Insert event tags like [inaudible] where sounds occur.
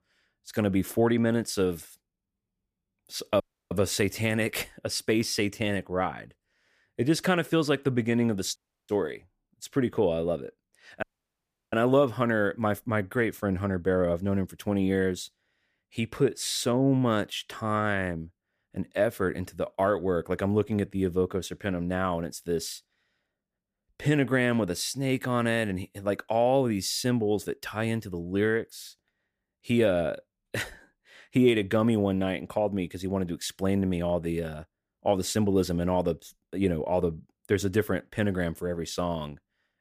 it's gonna be 40 minutes of of a satanic, a space satanic ride. It just kind of feels like the beginning of the story. It's pretty cool. I love it. And I love Hunter, my my great friend Hunter Barrow. I've known him for 20 years. He put so much time and effort into the artwork. Like I'm looking at the Evoco Serpentum now, and it's this pentagram with a snake on it and he, like all of these symbols that tie into the lyrics he uh [laughs] he ate a gummy one night and called me because he wanted to explain to me all the uh all the symbolism and all the you know all the there's a different pentagram for every song